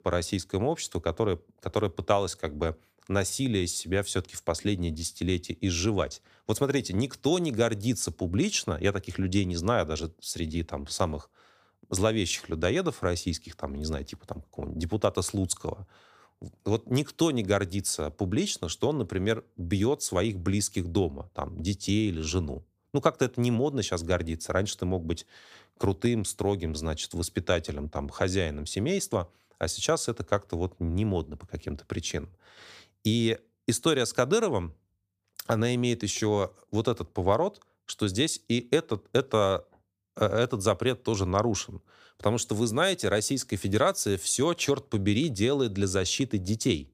по российскому обществу, которое, которое пыталось, как бы, насилие себя все-таки в последние десятилетия изживать. Вот смотрите, никто не гордится публично, я таких людей не знаю, даже среди там, самых зловещих людоедов российских, там, не знаю, типа там, какого-нибудь, депутата Слуцкого, вот никто не гордится публично, что он, например, бьет своих близких дома, там, детей или жену. Ну, как-то это не модно сейчас гордиться. Раньше ты мог быть крутым, строгим, значит, воспитателем, там, хозяином семейства, а сейчас это как-то вот не модно по каким-то причинам. И история с Кадыровым, она имеет еще вот этот поворот, что здесь и этот, это, этот запрет тоже нарушен. Потому что, вы знаете, Российская Федерация все, черт побери, делает для защиты детей.